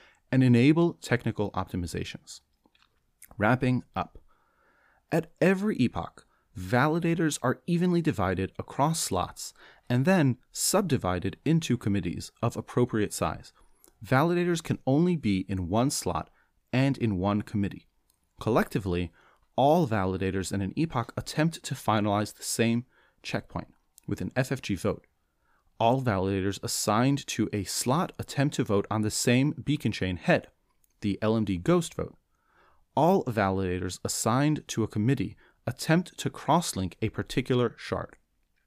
and enable technical optimizations. Wrapping up At every epoch, validators are evenly divided across slots and then subdivided into committees of appropriate size. Validators can only be in one slot and in one committee collectively all validators in an epoch attempt to finalize the same checkpoint with an ffg vote all validators assigned to a slot attempt to vote on the same beacon chain head the lmd ghost vote all validators assigned to a committee attempt to cross-link a particular shard